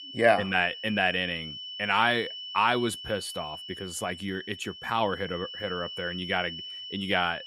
yeah, in that in that inning, and I I was pissed off because it's like you're it's your power hitter hitter up there, and you got to and you got